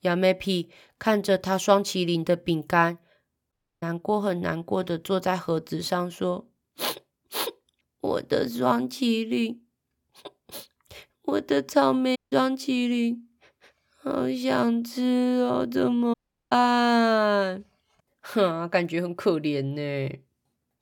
杨梅皮看着他双麒麟的饼干，难过很难过的坐在盒子上说。我的双麒麟，我的草莓双麒麟，好想吃哦，怎么办？哼，感觉很可怜呢